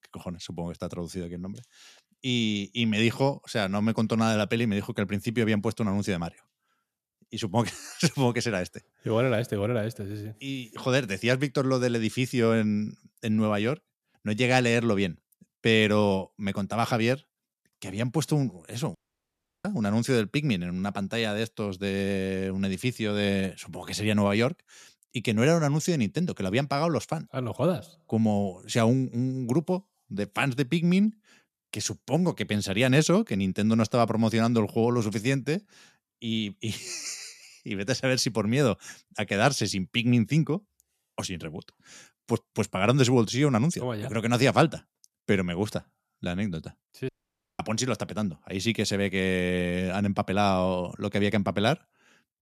qué cojones, supongo que está traducido aquí el nombre. Y, y me dijo, o sea, no me contó nada de la peli, y me dijo que al principio habían puesto un anuncio de Mario. Y supongo que, supongo que será este. Igual era este, igual era este, sí, sí. Y, joder, decías, Víctor, lo del edificio en, en Nueva York. No llegué a leerlo bien, pero me contaba Javier. Que habían puesto un, eso, un anuncio del Pikmin en una pantalla de estos de un edificio de. Supongo que sería Nueva York, y que no era un anuncio de Nintendo, que lo habían pagado los fans. Ah, no jodas. Como, o sea, un, un grupo de fans de Pikmin que supongo que pensarían eso, que Nintendo no estaba promocionando el juego lo suficiente, y, y, y vete a saber si por miedo a quedarse sin Pikmin 5 o sin reboot, pues, pues pagaron de su bolsillo un anuncio. Yo creo que no hacía falta, pero me gusta. La anécdota. Sí, Japón sí lo está petando. Ahí sí que se ve que han empapelado lo que había que empapelar.